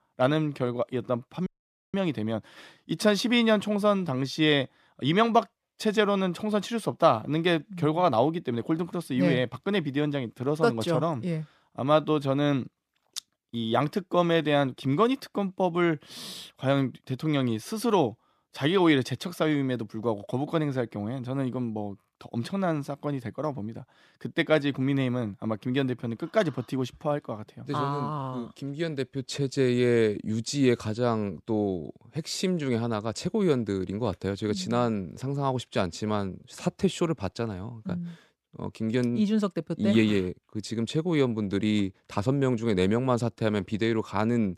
라결과였던 판명이 되면 2012년 총선 당시에 이명박 체제로는 총선 치를 수 없다는 게 음. 결과가 나오기 때문에 골든크로스 이후에 네. 박근혜 비대위원장이 들어서는 떴죠. 것처럼 예. 아마도 저는 이 양특검에 대한 김건희 특검법을 과연 대통령이 스스로 자기 오히려 재척 사유임에도 불구하고 거부권 행사할 경우엔 저는 이건 뭐더 엄청난 사건이 될 거라고 봅니다. 그때까지 국민의힘은 아마 김기현 대표는 끝까지 버티고 싶어할 것 같아요. 그데 저는 그 김기현 대표 체제의 유지의 가장 또 핵심 중에 하나가 최고위원들인 것 같아요. 제가 음. 지난 상상하고 싶지 않지만 사태 쇼를 봤잖아요. 그러니까 음. 어김 김견... 이준석 대표 때 예예. 예. 그 지금 최고위원분들이 5명 중에 4명만 사퇴하면 비대위로 가는